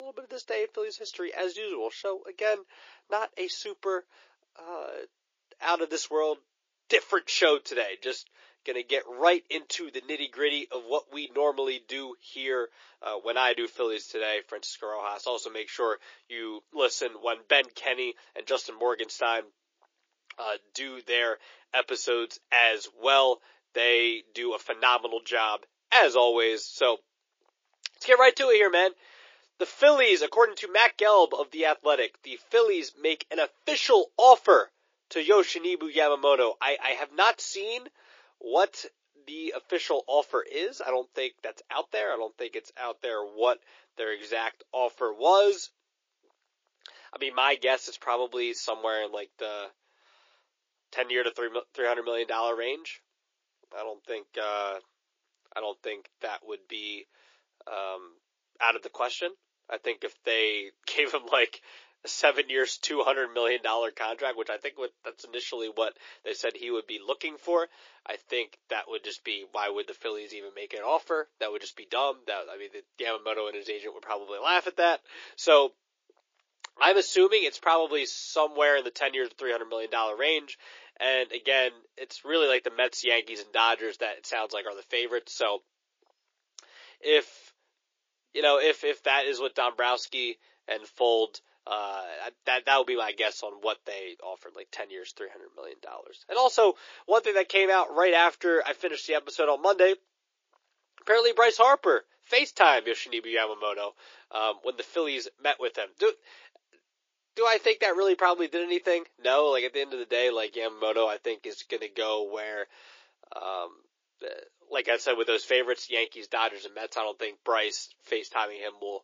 bit of this day of Phillies history as usual. So, again, not a super uh, out of this world, different show today. Just going to get right into the nitty gritty of what we normally do here uh, when I do Phillies today, Francisco Rojas. Also, make sure you listen when Ben Kenny and Justin Morgenstein uh, do their episodes as well. They do a phenomenal job, as always. So, Let's get right to it here, man. The Phillies, according to Matt Gelb of the Athletic, the Phillies make an official offer to Yoshinibu Yamamoto. I, I have not seen what the official offer is. I don't think that's out there. I don't think it's out there what their exact offer was. I mean, my guess is probably somewhere in like the ten year to three hundred million dollar range. I don't think uh, I don't think that would be. Um, out of the question. I think if they gave him like a seven years, $200 million contract, which I think what that's initially what they said he would be looking for. I think that would just be, why would the Phillies even make an offer that would just be dumb that I mean, the, the Yamamoto and his agent would probably laugh at that. So I'm assuming it's probably somewhere in the 10 years, $300 million range. And again, it's really like the Mets, Yankees and Dodgers that it sounds like are the favorites. So if, you know if, if that is what dombrowski and fold uh, that, that would be my guess on what they offered like 10 years $300 million and also one thing that came out right after i finished the episode on monday apparently bryce harper facetime yoshinobu yamamoto um, when the phillies met with him do, do i think that really probably did anything no like at the end of the day like yamamoto i think is gonna go where um, the, like i said with those favorites yankees dodgers and mets i don't think bryce FaceTiming him will